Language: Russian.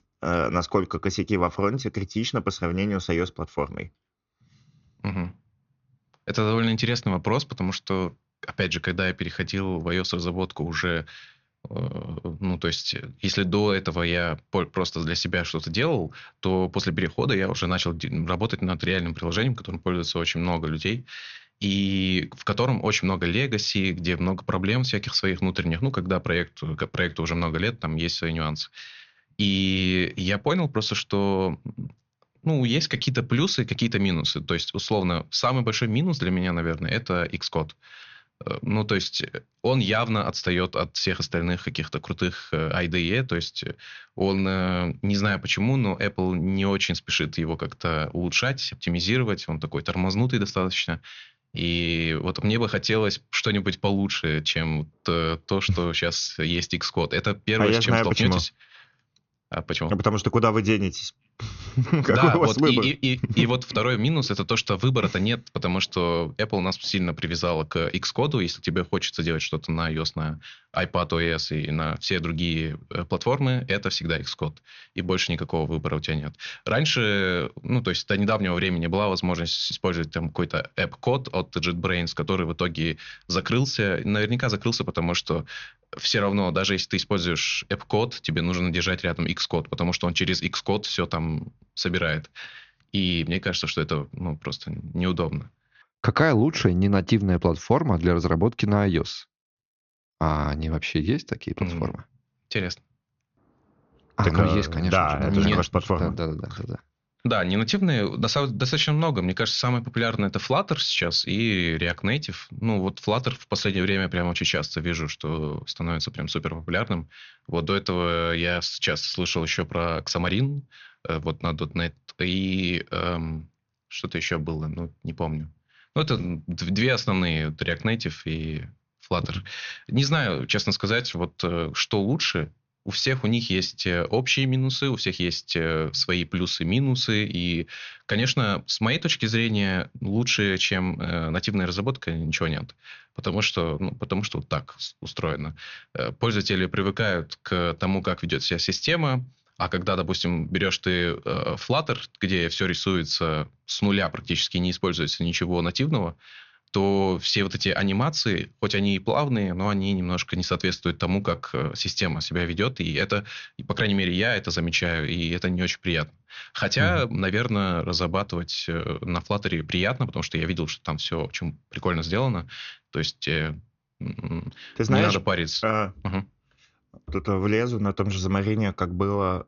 насколько косяки во фронте критичны по сравнению с iOS-платформой. Угу. Это довольно интересный вопрос, потому что, опять же, когда я переходил в iOS-разводку уже ну, то есть, если до этого я просто для себя что-то делал, то после перехода я уже начал работать над реальным приложением, которым пользуется очень много людей, и в котором очень много легаси, где много проблем всяких своих внутренних, ну, когда проект, проекту уже много лет, там есть свои нюансы. И я понял просто, что... Ну, есть какие-то плюсы, какие-то минусы. То есть, условно, самый большой минус для меня, наверное, это Xcode. Ну, то есть, он явно отстает от всех остальных каких-то крутых IDE, то есть, он, не знаю почему, но Apple не очень спешит его как-то улучшать, оптимизировать, он такой тормознутый достаточно, и вот мне бы хотелось что-нибудь получше, чем то, то что сейчас есть Xcode. Это первое, а я с чем знаю, столкнетесь. Почему? А почему? А потому что куда вы денетесь? Да, вот и, и, и, и вот второй минус это то, что выбора-то нет, потому что Apple нас сильно привязала к X-коду. Если тебе хочется делать что-то на iOS, на iPad OS и на все другие платформы, это всегда X-код. И больше никакого выбора у тебя нет. Раньше, ну, то есть до недавнего времени была возможность использовать там какой-то app-код от JetBrains, который в итоге закрылся. Наверняка закрылся, потому что все равно, даже если ты используешь App-Code, тебе нужно держать рядом X-код, потому что он через X-код все там собирает. И мне кажется, что это ну, просто неудобно. Какая лучшая ненативная платформа для разработки на iOS? А они вообще есть такие платформы? Интересно. А, так ну а... есть, конечно. Да, да Это же ваша платформа. да, да, да, да. да. Да, не нативные достаточно много. Мне кажется, самое популярное это Flutter сейчас и React Native. Ну вот Flutter в последнее время прям очень часто вижу, что становится прям супер популярным. Вот до этого я сейчас слышал еще про Xamarin, вот на .NET. и эм, что-то еще было, ну не помню. Ну это две основные вот, React Native и Flutter. Не знаю, честно сказать, вот что лучше. У всех у них есть общие минусы, у всех есть свои плюсы-минусы. И, конечно, с моей точки зрения, лучше, чем нативная разработка, ничего нет. Потому что, ну, потому что вот так устроено. Пользователи привыкают к тому, как ведет себя система. А когда, допустим, берешь ты Flutter, где все рисуется с нуля практически, не используется ничего нативного то все вот эти анимации, хоть они и плавные, но они немножко не соответствуют тому, как система себя ведет, и это, по крайней мере, я это замечаю, и это не очень приятно. Хотя, mm-hmm. наверное, разрабатывать на Flutter приятно, потому что я видел, что там все очень прикольно сделано, то есть не надо париться. Угу. Тут я тут влезу на том же заморении, как было...